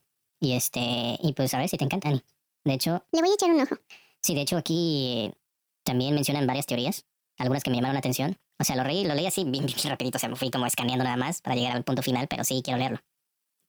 Y, este, y pues a ver si te encanta, Ani. De hecho. Le voy a echar un ojo. Sí, de hecho, aquí también mencionan varias teorías. Algunas que me llamaron la atención. O sea, lo, reí, lo leí así, bien, bien, bien rapidito. O sea, me fui como escaneando nada más para llegar al punto final. Pero sí, quiero leerlo.